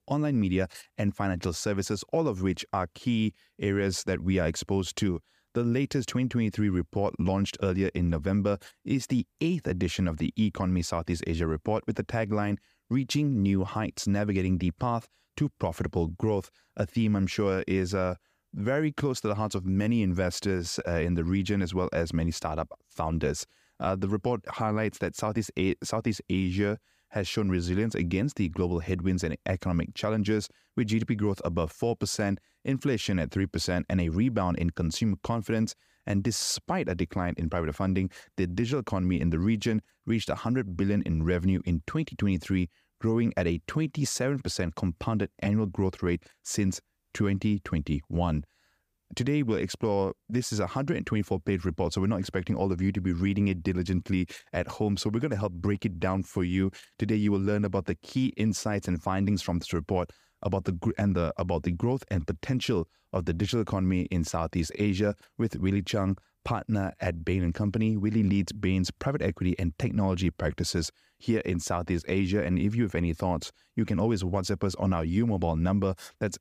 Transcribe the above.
online media, and financial services, all of which are key areas that we are exposed to. The latest 2023 report launched earlier in November is the eighth edition of the Economy Southeast Asia report with the tagline. Reaching new heights, navigating the path to profitable growth. A theme I'm sure is uh, very close to the hearts of many investors uh, in the region as well as many startup founders. Uh, the report highlights that Southeast, a- Southeast Asia has shown resilience against the global headwinds and economic challenges with gdp growth above 4% inflation at 3% and a rebound in consumer confidence and despite a decline in private funding the digital economy in the region reached 100 billion in revenue in 2023 growing at a 27% compounded annual growth rate since 2021 Today we'll explore this is a 124 page report so we're not expecting all of you to be reading it diligently at home so we're going to help break it down for you today you will learn about the key insights and findings from this report about the and the about the growth and potential of the digital economy in Southeast Asia with Willie Chung partner at Bain and Company Willy leads Bain's private equity and technology practices here in Southeast Asia and if you have any thoughts you can always WhatsApp us on our U mobile number that's